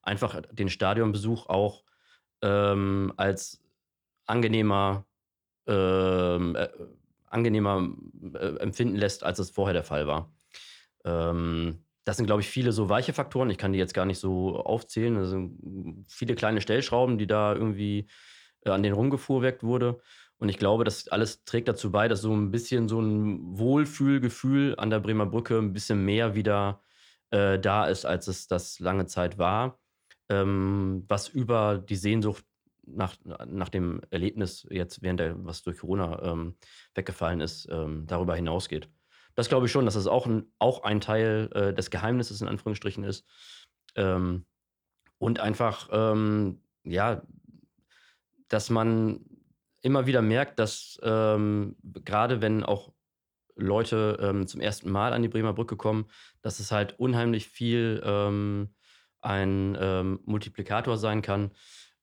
Einfach den Stadionbesuch auch ähm, als angenehmer, äh, äh, angenehmer äh, äh, empfinden lässt, als es vorher der Fall war. Ähm, das sind, glaube ich, viele so weiche Faktoren. Ich kann die jetzt gar nicht so aufzählen. Das sind viele kleine Stellschrauben, die da irgendwie äh, an den denen rumgefuhrwerkt wurde. Und ich glaube, das alles trägt dazu bei, dass so ein bisschen so ein Wohlfühlgefühl an der Bremer Brücke ein bisschen mehr wieder äh, da ist, als es das lange Zeit war. Ähm, was über die Sehnsucht nach, nach dem Erlebnis, jetzt während der was durch Corona ähm, weggefallen ist, ähm, darüber hinausgeht. Das glaube ich schon, dass es das auch, ein, auch ein Teil äh, des Geheimnisses in Anführungsstrichen ist. Ähm, und einfach ähm, ja dass man immer wieder merkt, dass ähm, gerade wenn auch Leute ähm, zum ersten Mal an die Bremer Brücke kommen, dass es halt unheimlich viel ähm, ein ähm, Multiplikator sein kann